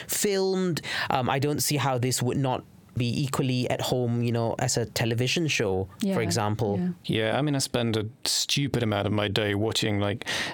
filmed um i don't see how this would not be equally at home you know as a television show yeah. for example yeah. yeah i mean i spend a stupid amount of my day watching like